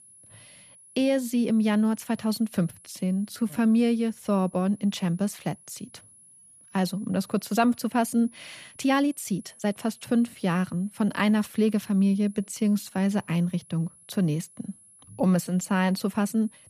ehe sie im Januar 2015 zu Familie Thorborn in Chambers Flat zieht. Also, um das kurz zusammenzufassen: Tiali zieht seit fast fünf Jahren von einer Pflegefamilie bzw. Einrichtung zur nächsten. Um es in Zahlen zu fassen: